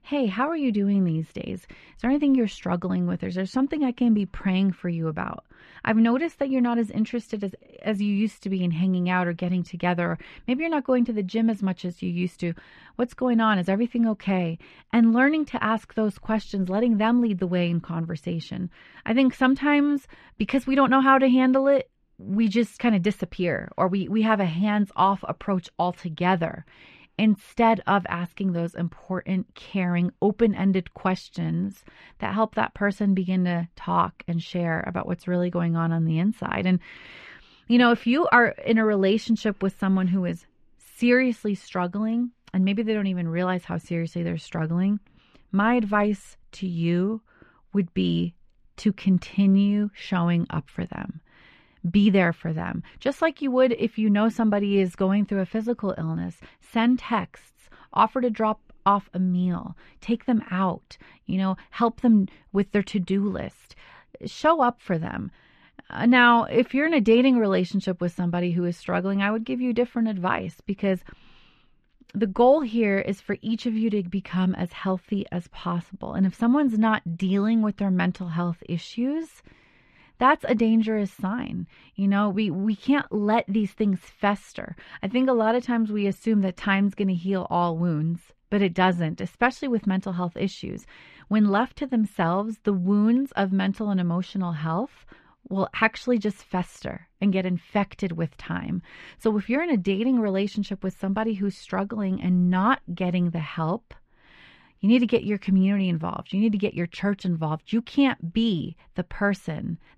Hey, how are you doing these days? Is there anything you're struggling with? Is there something I can be praying for you about? I've noticed that you're not as interested as as you used to be in hanging out or getting together. Maybe you're not going to the gym as much as you used to. What's going on? Is everything okay? And learning to ask those questions, letting them lead the way in conversation. I think sometimes because we don't know how to handle it, we just kind of disappear or we we have a hands-off approach altogether. Instead of asking those important, caring, open ended questions that help that person begin to talk and share about what's really going on on the inside. And, you know, if you are in a relationship with someone who is seriously struggling, and maybe they don't even realize how seriously they're struggling, my advice to you would be to continue showing up for them. Be there for them just like you would if you know somebody is going through a physical illness. Send texts, offer to drop off a meal, take them out, you know, help them with their to do list. Show up for them uh, now. If you're in a dating relationship with somebody who is struggling, I would give you different advice because the goal here is for each of you to become as healthy as possible, and if someone's not dealing with their mental health issues. That's a dangerous sign. You know, we, we can't let these things fester. I think a lot of times we assume that time's going to heal all wounds, but it doesn't, especially with mental health issues. When left to themselves, the wounds of mental and emotional health will actually just fester and get infected with time. So if you're in a dating relationship with somebody who's struggling and not getting the help, you need to get your community involved. You need to get your church involved. You can't be the person